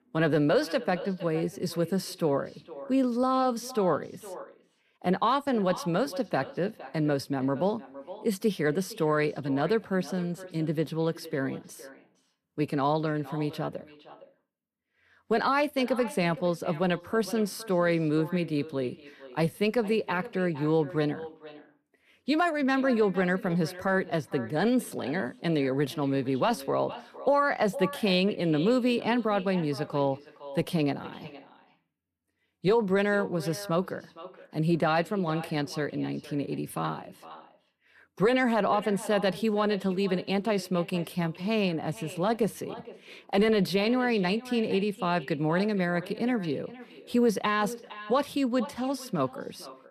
One of the most effective ways is with a story. We love stories. And often, what's most effective and most memorable is to hear the story of another person's individual experience. We can all learn from each other. When I think of examples of when a person's story moved me deeply, I think of the actor Yul Brynner. You might remember Yul Brynner from his part as the gunslinger in the original movie Westworld or as the king in the movie and Broadway musical The King and I. Yul Brynner was a smoker and he died from lung cancer in 1985. Brenner had often said that he wanted to leave an anti smoking campaign as his legacy. And in a January 1985 Good Morning America interview, he was asked what he would tell smokers